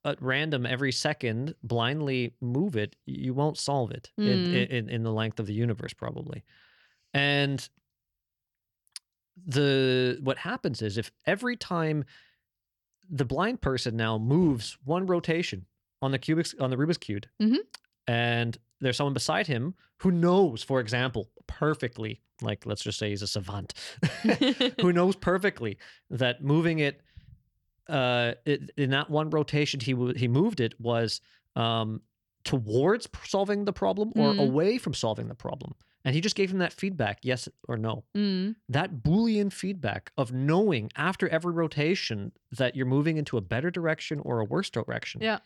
at random every second blindly move it, you won't solve it mm-hmm. in, in, in the length of the universe probably. And the what happens is if every time the blind person now moves one rotation on the cubics, on the Rubik's cube, mm-hmm. and there's someone beside him who knows, for example, perfectly, like let's just say he's a savant who knows perfectly that moving it. Uh, it, in that one rotation, he w- he moved it was um, towards solving the problem or mm. away from solving the problem, and he just gave him that feedback, yes or no. Mm. That boolean feedback of knowing after every rotation that you're moving into a better direction or a worse direction. Yeah,